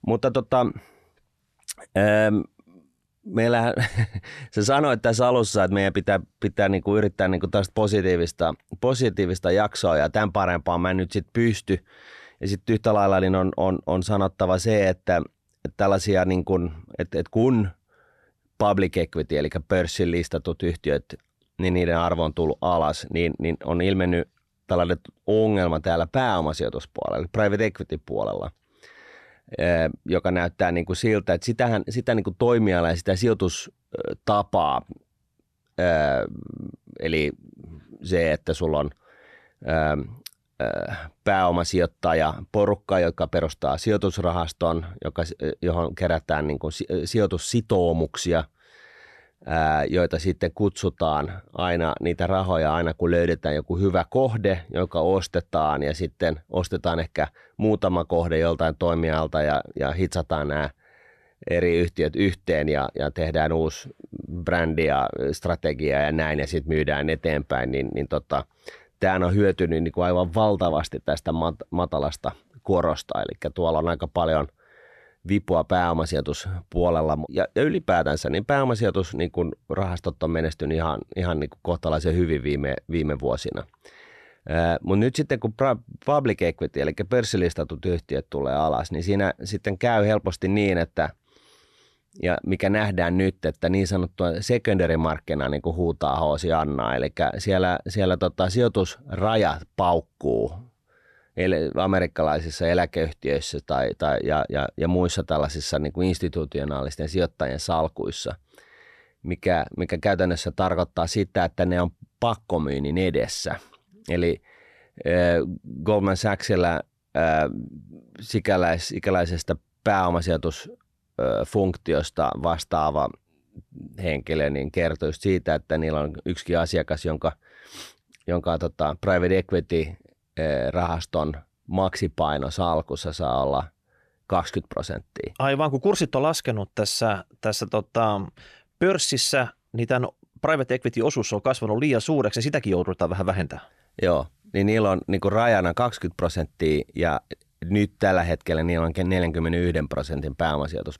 Mutta tota, ö, meillä, se sanoi että tässä alussa, että meidän pitää, pitää niin yrittää niin tästä positiivista, positiivista jaksoa ja tämän parempaa mä nyt sitten pysty. Ja sitten yhtä lailla on, on, on, sanottava se, että, että tällaisia niin kuin, että, että kun public equity, eli pörssin listatut yhtiöt, niin niiden arvo on tullut alas, niin, niin on ilmennyt tällainen ongelma täällä pääomasijoituspuolella, private equity puolella. Joka näyttää niin kuin siltä, että sitähän, sitä niin toimialaa ja sitä sijoitustapaa, eli se, että sulla on pääomasijoittaja porukka, joka perustaa sijoitusrahaston, joka, johon kerätään niin kuin sijoitussitoumuksia joita sitten kutsutaan aina niitä rahoja, aina kun löydetään joku hyvä kohde, joka ostetaan ja sitten ostetaan ehkä muutama kohde joltain toimialta ja, ja hitsataan nämä eri yhtiöt yhteen ja, ja tehdään uusi brändi ja strategia ja näin ja sitten myydään eteenpäin, niin, niin tota, on hyötynyt niin kuin aivan valtavasti tästä mat, matalasta korosta, eli tuolla on aika paljon vipua pääomasijoituspuolella. puolella ja, ja ylipäätänsä niin pääomasijoitus niin rahastot on menestynyt ihan, ihan niin kuin kohtalaisen hyvin viime, viime vuosina. Mutta nyt sitten kun pra, public equity, eli pörssilistatut yhtiöt tulee alas, niin siinä sitten käy helposti niin, että ja mikä nähdään nyt, että niin sanottua sekunderimarkkina niin huutaa hoosi Anna eli siellä, siellä tota, sijoitusrajat paukkuu Eli amerikkalaisissa eläkeyhtiöissä tai, tai, ja, ja, ja, muissa tällaisissa niin kuin institutionaalisten sijoittajien salkuissa, mikä, mikä, käytännössä tarkoittaa sitä, että ne on pakkomyynnin edessä. Eli ä, Goldman Sachsillä ikälaisesta pääomasijoitusfunktiosta vastaava henkilö niin kertoi siitä, että niillä on yksi asiakas, jonka, jonka tota, private equity rahaston maksipaino salkussa saa olla 20 prosenttia. Aivan, kun kurssit on laskenut tässä, tässä tota pörssissä, niin tämän private equity-osuus on kasvanut liian suureksi, ja sitäkin joudutaan vähän vähentämään. Joo, niin niillä on niin rajana on 20 prosenttia, ja nyt tällä hetkellä niillä onkin 41 prosentin